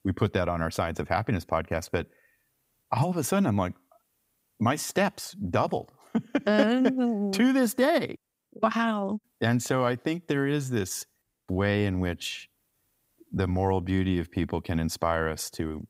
we put that on our Science of Happiness podcast. But all of a sudden, I'm like, my steps doubled oh. to this day. Wow. And so I think there is this way in which. The moral beauty of people can inspire us to